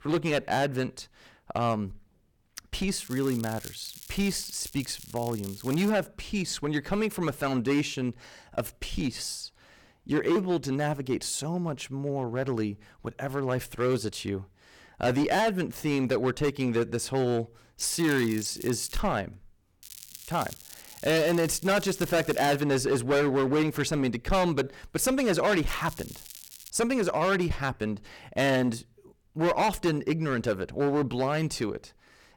we're looking at Advent. Um, peace really matters. Peace speaks volumes. When you have peace, when you're coming from a foundation of peace you're able to navigate so much more readily whatever life throws at you. Uh, the advent theme that we're taking that this whole series is time. time. And, and it's not just the fact that advent is, is where we're waiting for something to come, but, but something has already happened. something has already happened and we're often ignorant of it or we're blind to it.